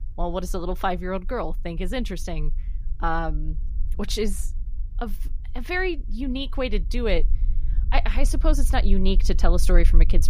well what does a little 5-year-old girl think is interesting um which is a, v- a very unique way to do it. I, I suppose it's not unique to tell a story from a kid's